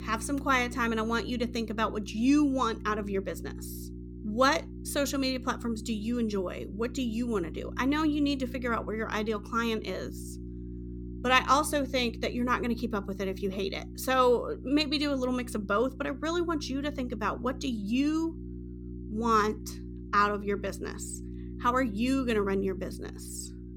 have some quiet time and I want you to think about what you want out of your business. What social media platforms do you enjoy? What do you want to do? I know you need to figure out where your ideal client is, but I also think that you're not going to keep up with it if you hate it. So, maybe do a little mix of both, but I really want you to think about what do you want? out of your business. How are you going to run your business?